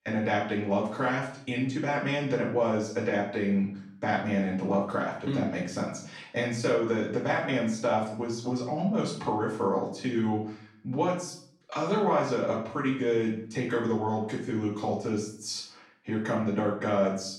and adapting Lovecraft into Batman than it was adapting Batman into Lovecraft, if mm. that makes sense. And so the the Batman stuff was was almost peripheral to what's otherwise a, a pretty good take over the world Cthulhu cultists, here come the dark gods